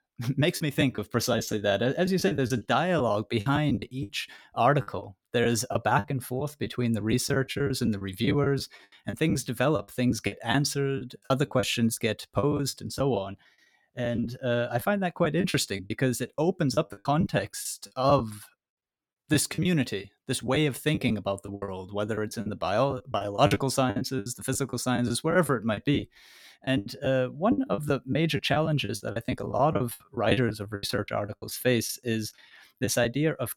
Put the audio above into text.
makes me think of precisely that. As you say, there's a dialogue behind each article, there's a back and forth between the researchers and the reviewers, and things develop, things get answered, other questions get posed, and so on. And uh, I find that quite interesting because it opens up the context of this community, this way of thinking about the world, whether it's in the bio- biological sciences, the physical sciences, wherever it might be. And uh, one of the major challenges that I think a lot of writers of research articles face is this idea of